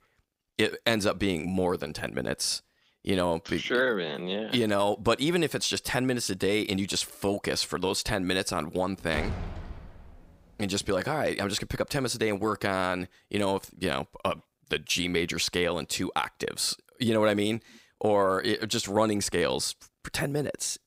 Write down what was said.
it ends up being more than 10 minutes. You know, sure, man. Yeah. You know, but even if it's just ten minutes a day, and you just focus for those ten minutes on one thing, and just be like, "All right, I'm just gonna pick up ten minutes a day and work on," you know, you know, the G major scale and two octaves. You know what I mean? Or just running scales for ten minutes.